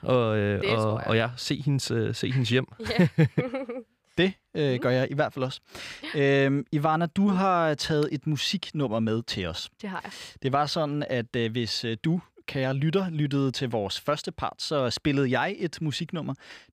og øh, det og, tror jeg. og ja se hendes øh, hjem. Ja. Det øh, gør jeg i hvert fald også. Øh, Ivana, du har taget et musiknummer med til os. Det har jeg. Det var sådan, at øh, hvis du, kære lytter, lyttede til vores første part, så spillede jeg et musiknummer.